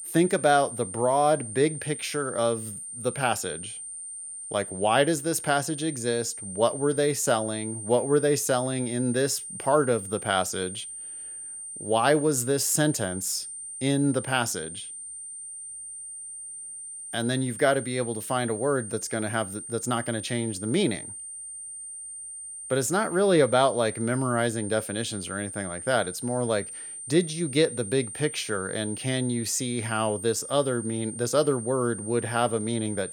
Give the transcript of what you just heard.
think about the broad, big picture of the passage. Like, why does this passage exist? What were they selling? What were they selling in this part of the passage? Why was this sentence in the passage? And then you've got to be able to find a word that's going to have the, that's not going to change the meaning. But it's not really about like memorizing definitions or anything like that. It's more like, did you get the big picture and can you see how this other mean this other word would have a meaning that